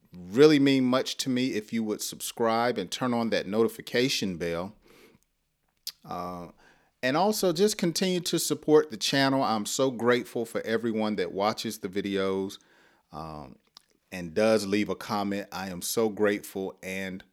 really mean much to me if you would subscribe and turn on that notification bell. Uh, and also just continue to support the channel i'm so grateful for everyone that watches the videos um, and does leave a comment i am so grateful and